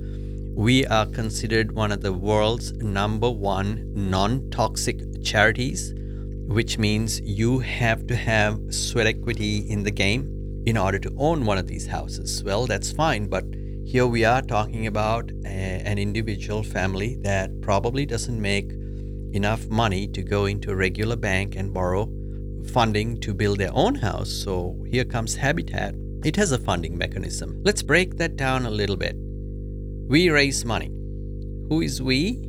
We are considered one of the world's number one non toxic charities which means you have to have sweat equity in the game in order to own one of these houses well that's fine but here we are talking about a, an individual family that probably doesn't make enough money to go into a regular bank and borrow funding to build their own house so here comes habitat it has a funding mechanism let's break that down a little bit we raise money who is we